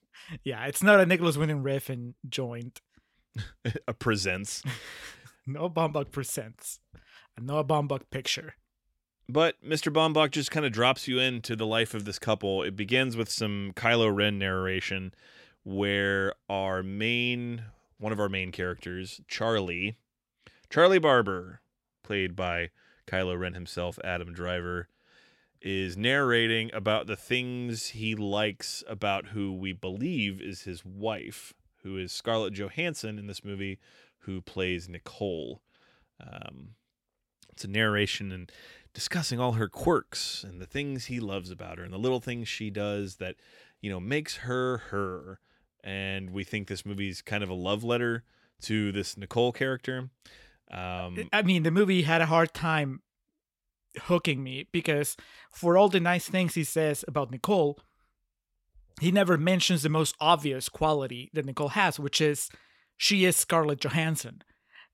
Yeah, it's not a Nicholas Winning riff and joint. a presents, no Baumbach presents, no Baumbach picture. But Mr. Baumbach just kind of drops you into the life of this couple. It begins with some Kylo Ren narration, where our main, one of our main characters, Charlie charlie barber, played by kylo ren himself, adam driver, is narrating about the things he likes about who we believe is his wife, who is scarlett johansson in this movie, who plays nicole. Um, it's a narration and discussing all her quirks and the things he loves about her and the little things she does that, you know, makes her, her. and we think this movie is kind of a love letter to this nicole character. Um, I mean, the movie had a hard time hooking me because for all the nice things he says about Nicole, he never mentions the most obvious quality that Nicole has, which is she is Scarlett Johansson.